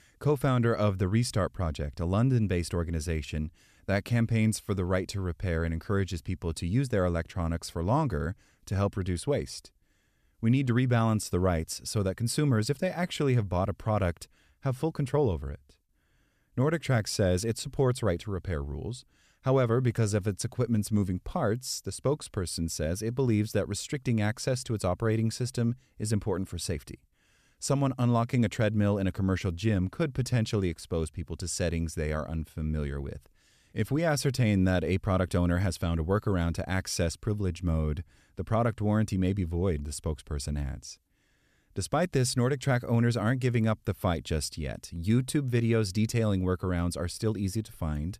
co-founder of the Restart Project, a London-based organization that campaigns for the right to repair and encourages people to use their electronics for longer to help reduce waste. We need to rebalance the rights so that consumers, if they actually have bought a product, have full control over it. track says it supports right-to-repair rules. However, because of its equipment's moving parts, the spokesperson says it believes that restricting access to its operating system is important for safety. Someone unlocking a treadmill in a commercial gym could potentially expose people to settings they are unfamiliar with. If we ascertain that a product owner has found a workaround to access privilege mode, the product warranty may be void, the spokesperson adds. Despite this, Nordic Track owners aren't giving up the fight just yet. YouTube videos detailing workarounds are still easy to find,